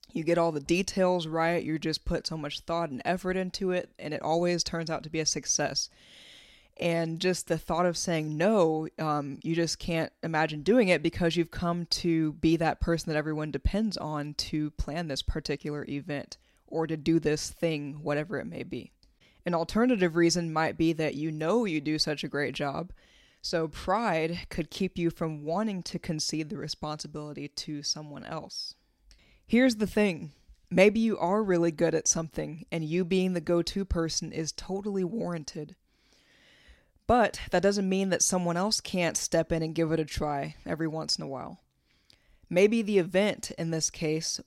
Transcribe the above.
You get all the details right. You just put so much thought and effort into it. And it always turns out to be a success. And just the thought of saying no, um, you just can't imagine doing it because you've come to be that person that everyone depends on to plan this particular event or to do this thing, whatever it may be. An alternative reason might be that you know you do such a great job, so pride could keep you from wanting to concede the responsibility to someone else. Here's the thing maybe you are really good at something, and you being the go to person is totally warranted. But that doesn't mean that someone else can't step in and give it a try every once in a while. Maybe the event, in this case,